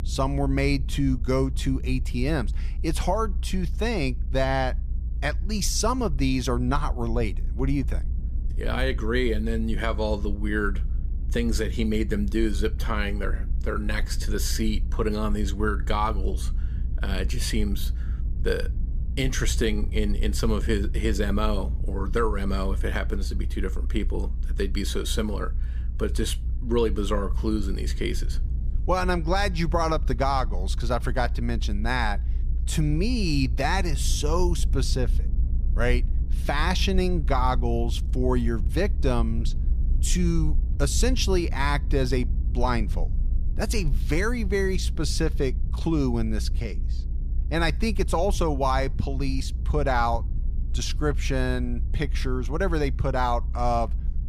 some were made to go to ATMs. It's hard to think that at least some of these are not related. What do you think? Yeah, I agree. And then you have all the weird. Things that he made them do—zip tying their their necks to the seat, putting on these weird goggles—it uh, just seems the interesting in, in some of his, his mo or their mo if it happens to be two different people that they'd be so similar, but just really bizarre clues in these cases. Well, and I'm glad you brought up the goggles because I forgot to mention that. To me, that is so specific, right? Fashioning goggles for your victims to. Essentially, act as a blindfold. That's a very, very specific clue in this case. And I think it's also why police put out description, pictures, whatever they put out of